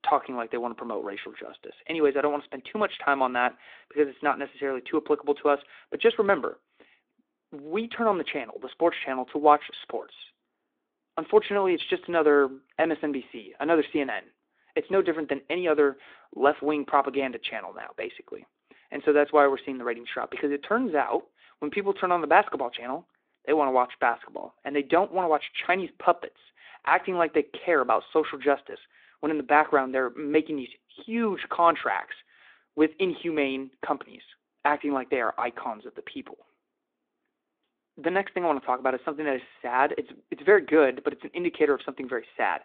talking like they wanna promote racial justice. Anyways, I don't wanna to spend too much time on that because it's not necessarily too applicable to us, but just remember, we turn on the channel, the sports channel, to watch sports. Unfortunately, it's just another MSNBC, another CNN. It's no different than any other left wing propaganda channel now, basically. And so that's why we're seeing the ratings drop, because it turns out when people turn on the basketball channel, they want to watch basketball. And they don't want to watch Chinese puppets acting like they care about social justice when in the background they're making these huge contracts with inhumane companies acting like they are icons of the people. The next thing I want to talk about is something that is sad. It's it's very good, but it's an indicator of something very sad,